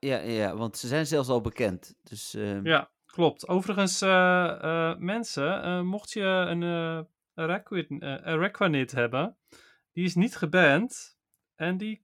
ja, ja. Want ze zijn zelfs al bekend. Dus, uh... Ja, klopt. Overigens, uh, uh, mensen, uh, mocht je een uh, Requanit uh, hebben, die is niet geband en die